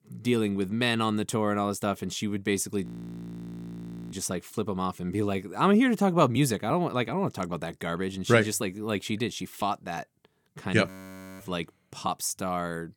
dealing with men on the tour and all this stuff, and she would basically just like flip them off and be like, "I'm here to talk about music. I don't want, like. I don't want to talk about that garbage." And she right. just like like she did. She fought that kind yep. of like pop star,